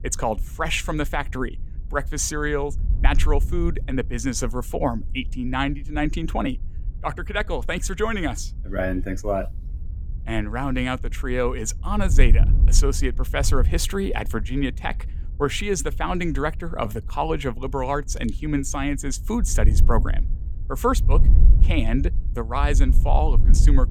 It's called Fresh from the Factory: Breakfast Cereals, Natural Food, and the Business of Reform, 1890 to 1920. Dr. Kadekle, thanks for joining us. Hey Ryan, thanks a lot. And rounding out the trio is Anna Zeta, associate professor of history at Virginia Tech, where she is the founding director of the College of Liberal Arts and Human Sciences Food Studies Program. Her first book, Canned: The Rise and Fall of Consumer